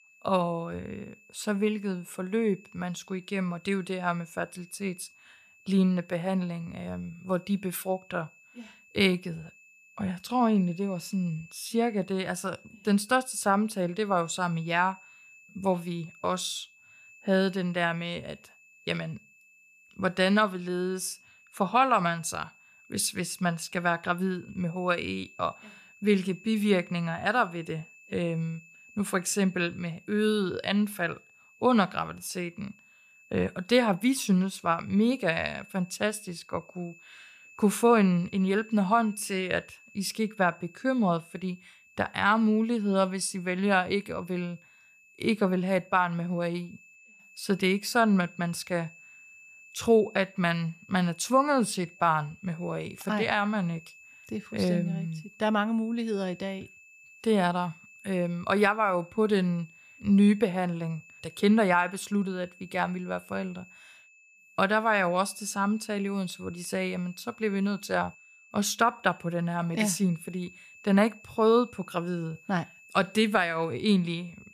øh, så hvilket forløb man skulle igennem. Og det er jo det her med fertilitetslignende behandling, øh, hvor de befrugter ja. ægget. Og jeg tror egentlig, det var sådan cirka det. Altså, den største samtale, det var jo sammen med jer, hvor vi også havde den der med, at, jamen, hvordan ledes forholder man sig, hvis hvis man skal være gravid med HAE, og hvilke bivirkninger er der ved det? Øhm, nu for eksempel med øget anfald under graviditeten. Øh, og det har vi synes var mega fantastisk at kunne kunne få en, en hjælpende hånd til, at I skal ikke være bekymrede, fordi der er muligheder, hvis I vælger ikke at vil, ikke at vil have et barn med i. Så det er ikke sådan, at man skal tro, at man, man er tvunget til et barn med HIV, for Ej, det er man ikke. Det er fuldstændig øhm, rigtigt. Der er mange muligheder i dag. Det er der. Øhm, og jeg var jo på den nye behandling, da kender jeg besluttede, at vi gerne ville være forældre. Og der var jeg jo også til samtale i Odense, hvor de sagde, men så blev vi nødt til at, at stoppe dig på den her medicin, ja. fordi den er ikke prøvet på gravidet. Og det var jeg jo egentlig